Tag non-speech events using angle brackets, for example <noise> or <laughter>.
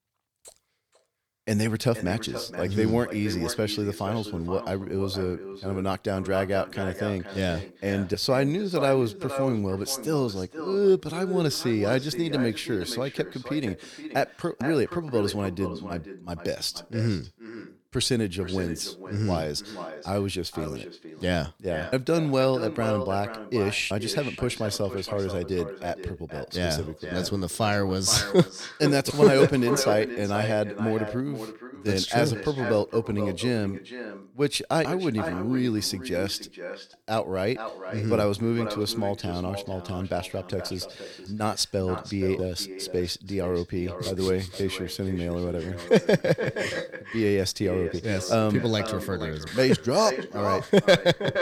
and they were tough matches. Like mm-hmm. they weren't easy, especially the finals one. What it was a kind of a knockdown, out kind of thing. Yeah. And so I knew that I was performing well, but still was like, but I want to see. I just need to make sure. So I kept competing. At really, at purple belt is when I did my my best mm-hmm. percentage of wins mm-hmm. wise. I was just feeling it. Yeah. Yeah. I've done well at Brown and Black ish. I just haven't pushed myself as hard as I did at purple belt specifically. Yeah. That's yeah. when the fire was. <laughs> And that's when I opened Insight, and I had more to prove than as a Purple Belt opening a gym, which I, I wouldn't even really suggest outright. Mm-hmm. But I was moving to a small town, our small town, Bastrop, Texas, not spelled B A S space D R O P, by the way, in case you're sending mail or whatever. B A S <laughs> T R O P. Yes, um, people like to refer to it as B-A-S-D-R-O-P. Base Drop. All right.